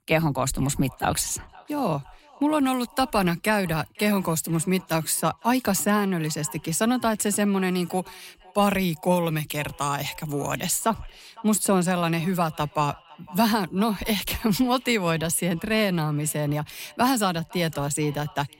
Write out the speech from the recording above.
kehonkoostumusmittauksessa? Joo, mulla on ollut tapana käydä kehonkoostumusmittauksissa aika säännöllisestikin. Sanotaan, että se semmoinen niin pari-kolme kertaa ehkä vuodessa. Musta se on sellainen hyvä tapa vähän, no ehkä motivoida siihen treenaamiseen ja vähän saada tietoa siitä, että